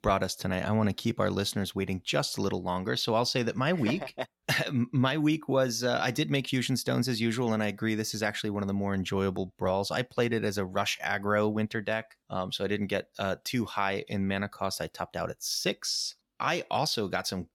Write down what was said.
brought us tonight, I want to keep our listeners waiting just a little longer. So I'll say that my week. My week was—I uh, did make fusion stones as usual, and I agree this is actually one of the more enjoyable brawls. I played it as a rush aggro winter deck, um, so I didn't get uh, too high in mana cost. I topped out at six. I also got some